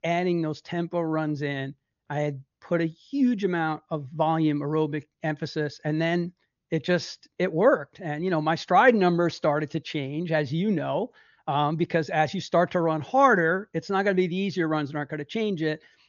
adding those tempo runs in i had put a huge amount of volume aerobic emphasis and then it just, it worked. And, you know, my stride numbers started to change, as you know, um, because as you start to run harder, it's not going to be the easier runs that aren't going to change it.